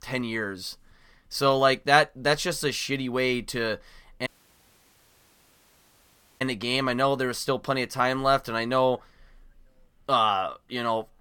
ten years. So like that, that's just a shitty way to end a game. I know there's still plenty of time left, and I know. Uh, you know,